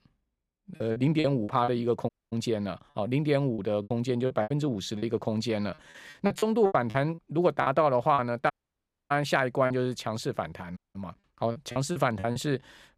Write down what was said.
，呃，零点五趴的一个空间了。好，零点五的空间就是百分之五十的一个空间了。那中度反弹如果达到的话呢，当然下一关就是强势反弹了嘛。好，强势反弹是